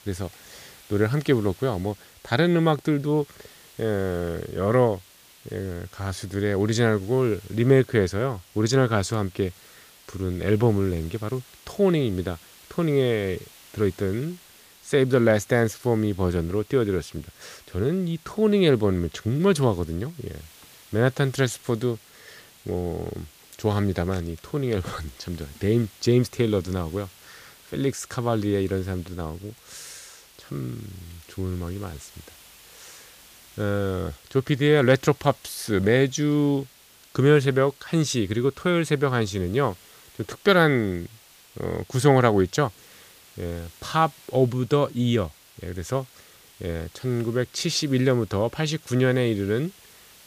노래를 함께 불렀고요뭐 다른 음악들도 예, 여러 예, 가수들의 오리지널 곡을 리메이크해서요 오리지널 가수와 함께 부른 앨범을 낸게 바로 토닝입니다. 토닝에 들어있던 Save the Last Dance for Me 버전으로 띄워드렸습니다. 저는 이 토닝 앨범 을 정말 좋아하거든요. 예. 맨하탄 트랜스포드 뭐 좋아합니다만 이 토닝 앨범 참 좋아. 요 제임스 테일러도 나오고요, 펠릭스 카발리에 이런 사람도 나오고 참 좋은 음악이 많습니다. 어, 피디의 레트로 팝스 매주 금요일 새벽 1시 그리고 토요일 새벽 1시는요. 좀 특별한 어, 구성을 하고 있죠. 예, 팝 오브 더 이어. 예, 그래서 예, 1971년부터 89년에 이르는